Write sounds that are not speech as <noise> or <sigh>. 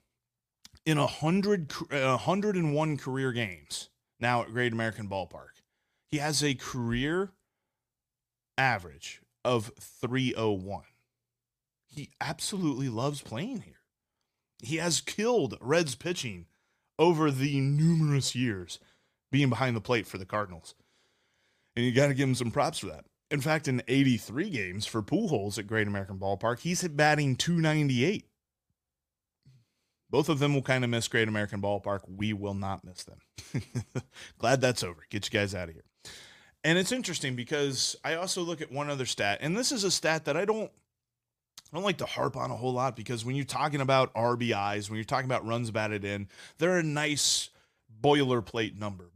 in hundred hundred and one career games now at Great American Ballpark. He has a career average of 301. He absolutely loves playing here. He has killed Reds pitching over the numerous years being behind the plate for the Cardinals. And you gotta give him some props for that. In fact, in 83 games for pool holes at Great American Ballpark, he's hit batting 298. Both of them will kind of miss Great American Ballpark. We will not miss them. <laughs> Glad that's over. Get you guys out of here. And it's interesting because I also look at one other stat, and this is a stat that I don't, I don't like to harp on a whole lot. Because when you're talking about RBIs, when you're talking about runs batted in, they're a nice boilerplate number.